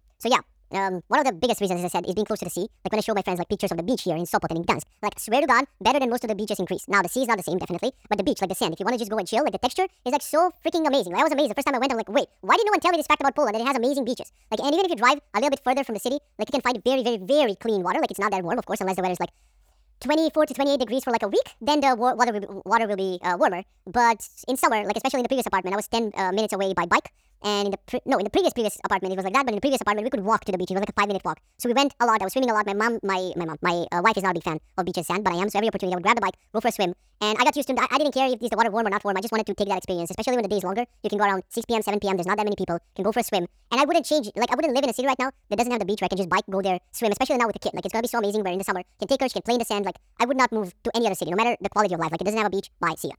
So yeah. Um, one of the biggest reasons, as I said, is being close to the sea. Like when I show my friends like pictures of the beach here in Sopot and in Gdańsk, like swear to God, better than most of the beaches in Greece. Now the sea is not the same, definitely, but the beach, like the sand, if you want to just go and chill, like the texture is like so freaking amazing. Like I was amazed the first time I went. I'm like, wait, why did no one tell me this fact about Poland that it has amazing beaches? Like, and even if you drive a little bit further from the city, like you can find very, very, very clean water. Like it's not that warm, of course, unless the weather is like. 24 to 28 degrees for like a week. Then the water will be, water will be uh, warmer. But in summer, like especially in the previous apartment, I was 10 uh, minutes away by bike. And in the pre- no, in the previous previous apartment, it was like that. But in the previous apartment, we could walk to the beach. It was like a five minute walk. So we went a lot. I was swimming a lot. My mom, my my mom, my uh, wife is not a big fan of beach and sand, but I am. So every opportunity, I would grab the bike, go for a swim. And I got used to. I, I didn't care if the water warm or not warm. I just wanted to take that experience. Especially when the day is longer, you can go around 6 p.m., 7 p.m. There's not that many people. Can go for a swim. And I wouldn't change. Like I wouldn't live in a city right now that doesn't have the beach where I can just bike, go there, swim. Especially now with a kid. Like it's gonna be so amazing. Where in the summer you can take her, she can play in the sand. Like I would not move to any other city, no matter the quality of life. Like it doesn't have a beach by sea.